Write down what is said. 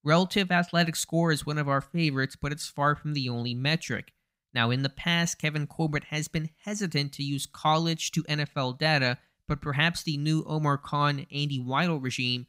Relative athletic score is one of our favorites, but it's far from the only metric. Now, in the past, Kevin Colbert has been hesitant to use college to NFL data, but perhaps the new Omar Khan Andy Weidel regime